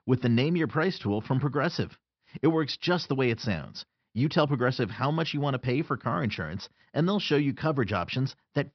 with the Name Your Price tool from Progressive. It works just the way it sounds. You tell Progressive how much you want to pay for car insurance, and they'll show you coverage options that